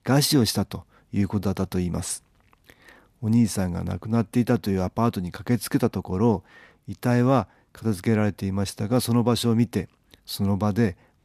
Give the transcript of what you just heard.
餓死をしたということだったと言います。お兄さんが亡くなっていたというアパートに駆けつけたところ、遺体は片付けられていましたが、その場所を見て、その場で